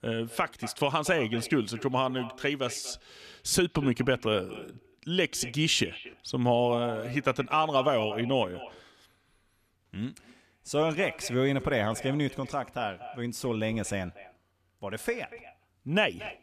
faktiskt för hans egen skull så kommer han nu trivas super mycket bättre. Lex Gische som har eh, hittat en andra vår i Norge. Mm. Sören Rex, vi var inne på det, han skrev nytt kontrakt här, det var inte så länge sedan. Var det fel? Nej,